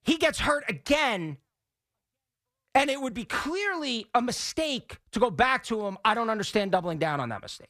he gets hurt again. And it would be clearly a mistake to go back to him. I don't understand doubling down on that